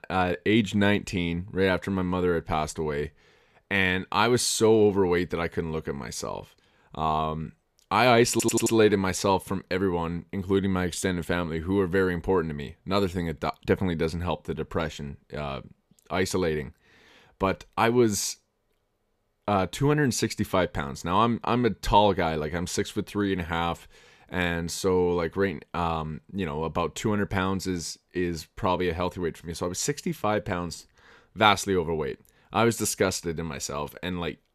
age nineteen, right after my mother had passed away, and I was so overweight that I couldn't look at myself. Um, I isolated myself from everyone, including my extended family, who were very important to me. Another thing that definitely doesn't help the depression: uh, isolating. But I was uh, 265 pounds. Now I'm I'm a tall guy, like I'm six foot three and a half. And so, like, right, um, you know, about two hundred pounds is is probably a healthy weight for me. So I was sixty five pounds, vastly overweight. I was disgusted in myself, and like,